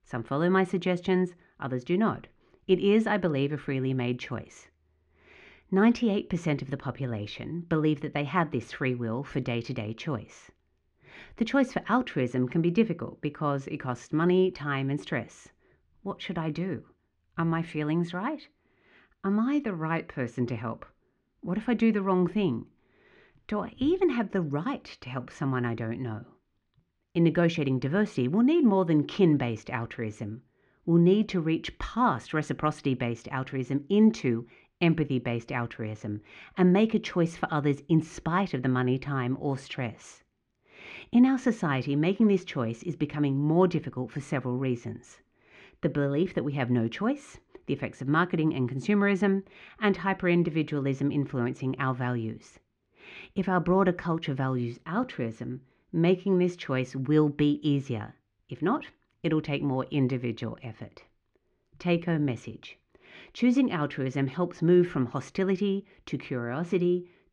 Some follow my suggestions, others do not. It is, I believe, a freely made choice. 98% 98% of the population believe that they have this free will for day to day choice. The choice for altruism can be difficult because it costs money, time, and stress. What should I do? Are my feelings right? Am I the right person to help? What if I do the wrong thing? Do I even have the right to help someone I don't know? In negotiating diversity, we'll need more than kin based altruism. We'll need to reach past reciprocity based altruism into Empathy based altruism, and make a choice for others in spite of the money, time, or stress. In our society, making this choice is becoming more difficult for several reasons the belief that we have no choice, the effects of marketing and consumerism, and hyper individualism influencing our values. If our broader culture values altruism, making this choice will be easier. If not, it'll take more individual effort. Take home message. Choosing altruism helps move from hostility to curiosity